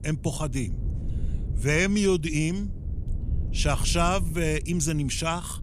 הם פוחדים. והם יודעים שעכשיו, אם זה נמשך,